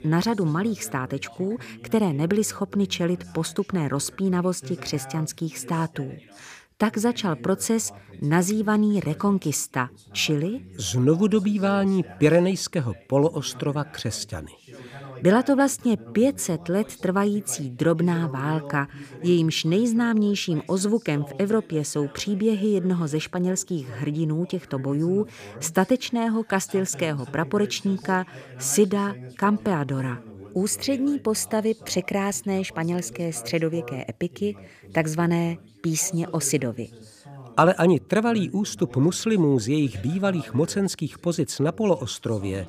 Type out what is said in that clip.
na řadu malých státečků, které nebyly schopny čelit postupné rozpínavosti křesťanských států. Tak začal proces nazývaný rekonkista, čili znovudobývání Pyrenejského poloostrova křesťany. Byla to vlastně 500 let trvající drobná válka, jejímž nejznámějším ozvukem v Evropě jsou příběhy jednoho ze španělských hrdinů těchto bojů, statečného kastilského praporečníka Sida Campeadora, ústřední postavy překrásné španělské středověké epiky, takzvané písně o Sidovi. Ale ani trvalý ústup muslimů z jejich bývalých mocenských pozic na poloostrově